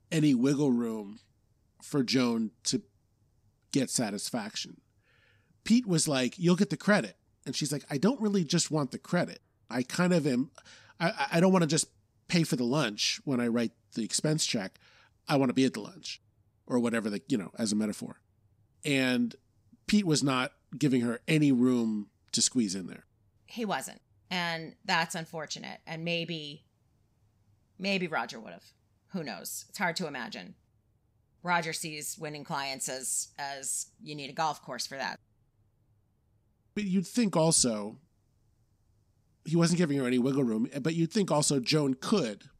any wiggle room for Joan to get satisfaction. Pete was like, You'll get the credit. And she's like, I don't really just want the credit. I kind of am, I, I don't want to just pay for the lunch when I write the expense check. I want to be at the lunch or whatever, the, you know, as a metaphor. And Pete was not giving her any room to squeeze in there. He wasn't and that's unfortunate and maybe maybe Roger would have who knows it's hard to imagine Roger sees winning clients as as you need a golf course for that but you'd think also he wasn't giving her any wiggle room but you'd think also Joan could